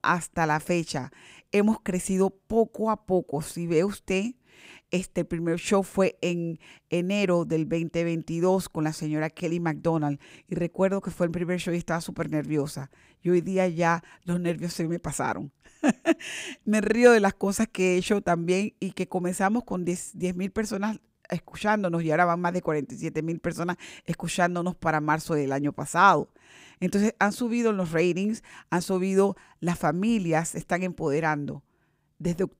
hasta la fecha, hemos crecido poco a poco. Si ve usted, este primer show fue en enero del 2022 con la señora Kelly McDonald. Y recuerdo que fue el primer show y estaba súper nerviosa. Y hoy día ya los nervios se me pasaron. Me río de las cosas que he hecho también y que comenzamos con 10 mil personas escuchándonos y ahora van más de 47 mil personas escuchándonos para marzo del año pasado. Entonces han subido los ratings, han subido, las familias están empoderando. Desde